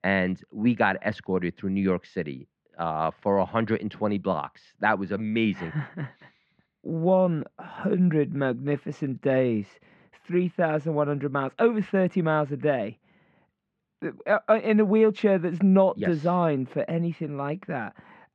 And we got escorted through New York City uh, for 120 blocks. That was amazing. 100 magnificent days 3100 miles over 30 miles a day in a wheelchair that's not yes. designed for anything like that